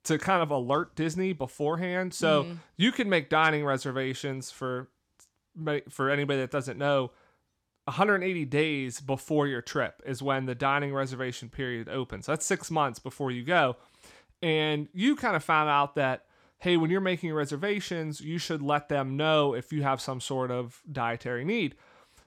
to kind of alert disney beforehand so mm-hmm. you can make dining reservations for for anybody that doesn't know 180 days before your trip is when the dining reservation period opens that's six months before you go and you kind of found out that hey when you're making reservations you should let them know if you have some sort of dietary need